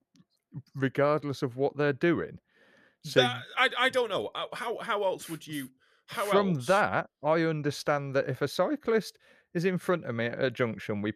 regardless of what they're doing. So that, I I don't know. how How else would you? How from else? that I understand that if a cyclist is in front of me at a junction, we